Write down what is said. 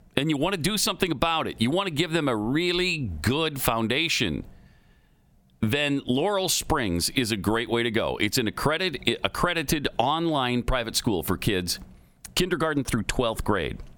and you want to do something about it, you want to give them a really good foundation, then Laurel Springs is a great way to go. It's an accredited, accredited online private school for kids, kindergarten through 12th grade.